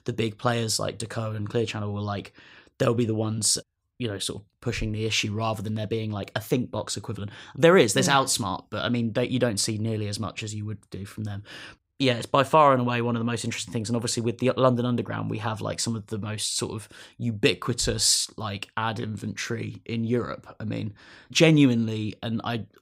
the big players like deco and clear channel were like they'll be the ones you know, sort of pushing the issue rather than there being like a think box equivalent. There is. There's mm. Outsmart, but I mean, they, you don't see nearly as much as you would do from them. Yeah, it's by far and away one of the most interesting things. And obviously, with the London Underground, we have like some of the most sort of ubiquitous like ad inventory in Europe. I mean, genuinely, and I